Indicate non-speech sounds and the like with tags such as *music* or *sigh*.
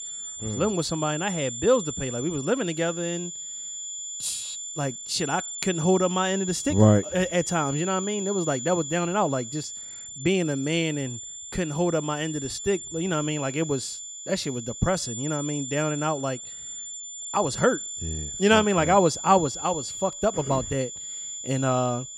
mm. I was living with somebody, and I had bills to pay. Like we was living together and like shit i couldn't hold up my end of the stick right at, at times you know what i mean it was like that was down and out like just being a man and couldn't hold up my end of the stick you know what i mean like it was that shit was depressing you know what i mean down and out like i was hurt yeah, you know what i mean like that. i was i was i was fucked up about *clears throat* that and uh